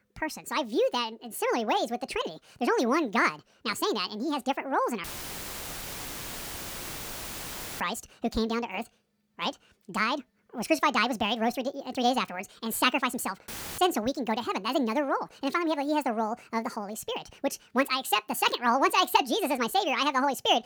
person. So I view that in, in similar ways with the Trinity. There's only one God. Now, saying that, and he has different roles in our Christ who came down to earth, right? Died was crucified died was buried, rose three, d- three days afterwards and sacrificed himself sins so we can go to heaven. That is another role. And then finally we have he has the role of the Holy Spirit, which once I accept the second role, once I accept Jesus as my Savior, I have the Holy Spirit